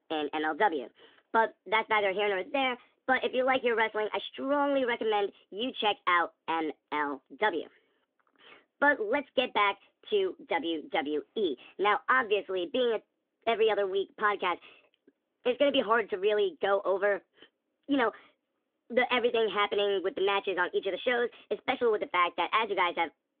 in MLW but that's neither here nor there but if you like your wrestling i strongly recommend you check out mlw but let's get back to wwe now obviously being a every other week podcast it's going to be hard to really go over you know the everything happening with the matches on each of the shows, especially with the fact that, as you guys have